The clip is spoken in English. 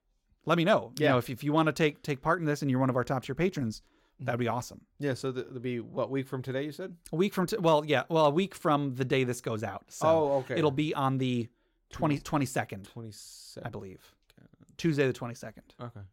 Let me know. Yeah. You know, if if you want to take take part in this and you're one of our top tier patrons, mm-hmm. that'd be awesome. Yeah. So it'll be what week from today, you said? A week from today. Well, yeah. Well, a week from the day this goes out. So oh, okay. It'll be on the 20, 20, 22nd, I believe. Okay. Tuesday the 22nd.